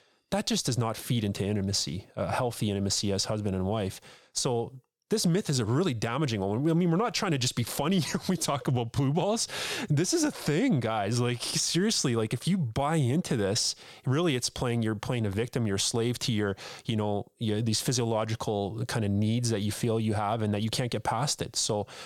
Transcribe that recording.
that just does not feed into intimacy, a uh, healthy intimacy as husband and wife. So this myth is a really damaging one i mean we're not trying to just be funny when we talk about blue balls this is a thing guys like seriously like if you buy into this really it's playing you're playing a victim you're a slave to your you know, you know these physiological kind of needs that you feel you have and that you can't get past it so